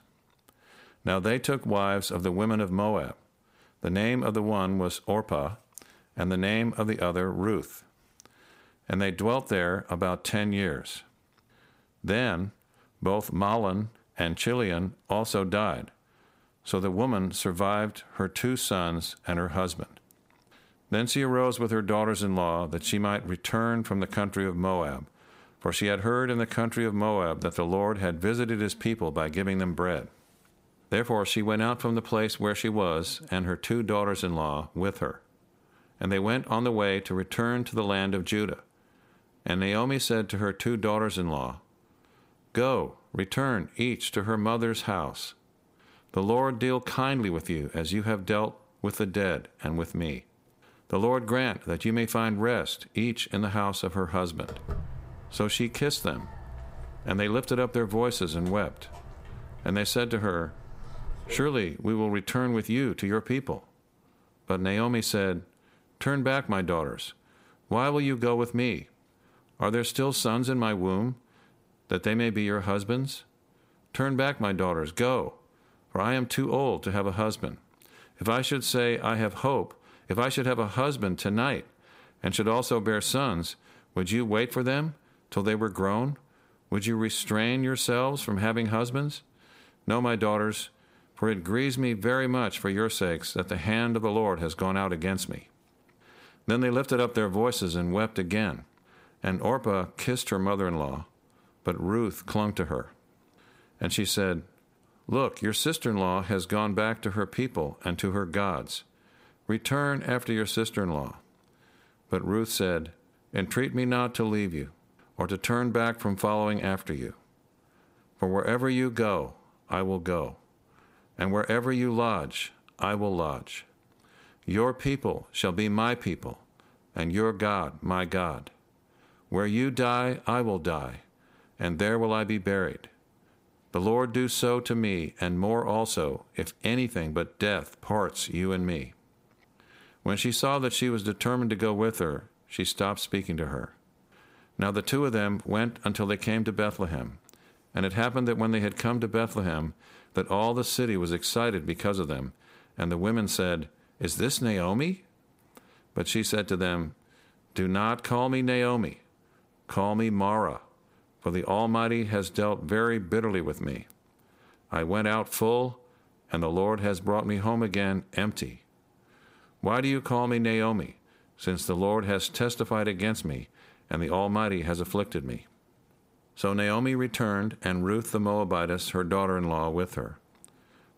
Now they took wives of the women of Moab the name of the one was Orpah and the name of the other Ruth and they dwelt there about ten years then both Molan and chilion also died so the woman survived her two sons and her husband. then she arose with her daughters in law that she might return from the country of moab for she had heard in the country of moab that the lord had visited his people by giving them bread therefore she went out from the place where she was and her two daughters in law with her and they went on the way to return to the land of judah. And Naomi said to her two daughters in law, Go, return each to her mother's house. The Lord deal kindly with you as you have dealt with the dead and with me. The Lord grant that you may find rest each in the house of her husband. So she kissed them, and they lifted up their voices and wept. And they said to her, Surely we will return with you to your people. But Naomi said, Turn back, my daughters. Why will you go with me? Are there still sons in my womb that they may be your husbands? Turn back, my daughters, go, for I am too old to have a husband. If I should say, I have hope, if I should have a husband tonight and should also bear sons, would you wait for them till they were grown? Would you restrain yourselves from having husbands? No, my daughters, for it grieves me very much for your sakes that the hand of the Lord has gone out against me. Then they lifted up their voices and wept again. And Orpah kissed her mother in law, but Ruth clung to her. And she said, Look, your sister in law has gone back to her people and to her gods. Return after your sister in law. But Ruth said, Entreat me not to leave you, or to turn back from following after you. For wherever you go, I will go, and wherever you lodge, I will lodge. Your people shall be my people, and your God, my God. Where you die, I will die, and there will I be buried. The Lord do so to me, and more also, if anything but death parts you and me. When she saw that she was determined to go with her, she stopped speaking to her. Now the two of them went until they came to Bethlehem. And it happened that when they had come to Bethlehem, that all the city was excited because of them. And the women said, Is this Naomi? But she said to them, Do not call me Naomi. Call me Mara, for the Almighty has dealt very bitterly with me. I went out full, and the Lord has brought me home again empty. Why do you call me Naomi, since the Lord has testified against me, and the Almighty has afflicted me? So Naomi returned, and Ruth the Moabitess, her daughter-in-law, with her.